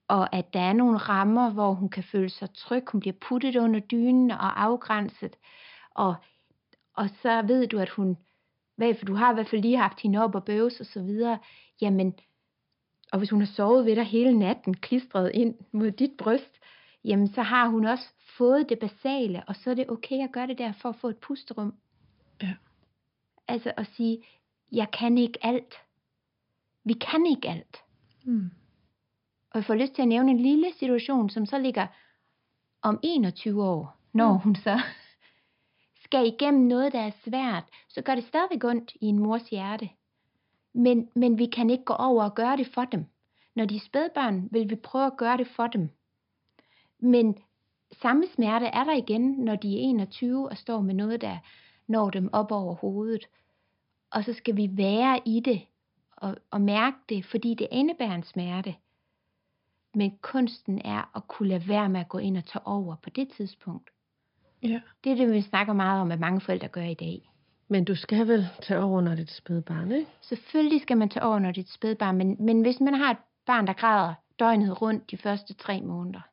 og at der er nogle rammer, hvor hun kan føle sig tryg. Hun bliver puttet under dynen og afgrænset. Og, og så ved du, at hun... Hvad, du har i hvert fald lige haft hende op og bøves og så videre. Jamen, og hvis hun har sovet ved dig hele natten, klistret ind mod dit bryst, jamen, så har hun også fået det basale, og så er det okay at gøre det der for at få et pusterum. Ja. Altså at sige, jeg kan ikke alt. Vi kan ikke alt. Hmm. Og jeg får lyst til at nævne en lille situation, som så ligger om 21 år, når hun så skal igennem noget, der er svært, så gør det stadigvæk ondt i en mors hjerte. Men, men vi kan ikke gå over og gøre det for dem. Når de er spædbørn, vil vi prøve at gøre det for dem. Men samme smerte er der igen, når de er 21 og står med noget, der når dem op over hovedet. Og så skal vi være i det og, og mærke det, fordi det indebærer en smerte. Men kunsten er at kunne lade være med at gå ind og tage over på det tidspunkt. Ja. Det er det, vi snakker meget om, at mange forældre gør i dag. Men du skal vel tage over, når det er spædbarn, ikke? Selvfølgelig skal man tage over, når det er spædbarn. Men, men, hvis man har et barn, der græder døgnet rundt de første tre måneder,